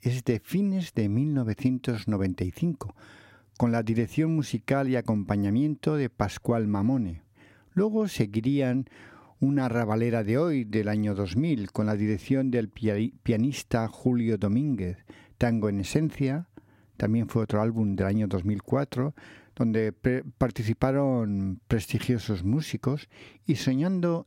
fines de 1995, con la dirección musical y acompañamiento de Pascual Mamone. Luego seguirían Una Rabalera de hoy, del año 2000, con la dirección del pianista Julio Domínguez. Tango en Esencia, también fue otro álbum del año 2004, donde pre- participaron prestigiosos músicos, y Soñando